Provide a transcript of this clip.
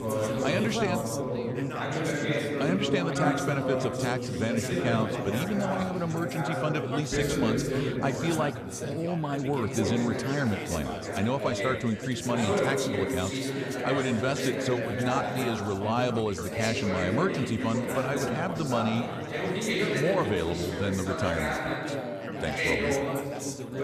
i understand well, okay i understand the tax benefits of tax advantaged accounts but even though i have an emergency fund of at least six months i feel like all my worth is in retirement plans i know if i start to increase money in taxable accounts i would invest it so it would not be as reliable as the cash in my emergency fund but i would have the money more available than the retirement accounts. Thanks for all you do.